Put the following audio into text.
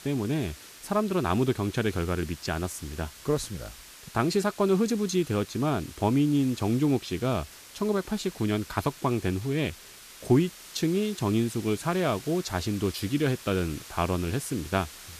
사람들은 아무도 경찰의 결과를 믿지 않았습니다. 그렇습니다. 당시 사건은 흐지부지 되었지만 범인인 정종욱 씨가 1989년 가석방된 후에 고위층이 정인숙을 살해하고 자신도 죽이려 했다는 발언을 했습니다.